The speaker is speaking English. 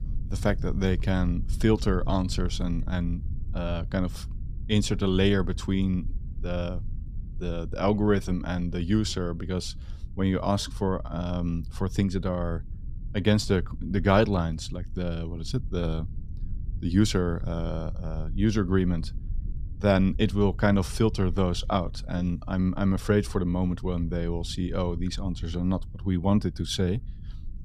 the fact that they can filter answers and and uh, kind of insert a layer between the, the the algorithm and the user, because when you ask for um, for things that are against the, the guidelines, like the what is it the the user uh, uh, user agreement, then it will kind of filter those out. And I'm I'm afraid for the moment when they will see, oh, these answers are not what we wanted to say,